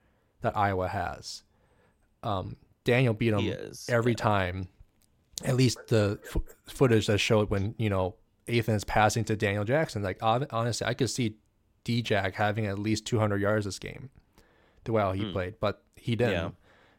that Iowa has. um Daniel beat him is, every yeah. time. At least the f- footage that showed when you know Ethan is passing to Daniel Jackson. Like honestly, I could see D. Jack having at least two hundred yards this game, the way he hmm. played. But he didn't. Yeah.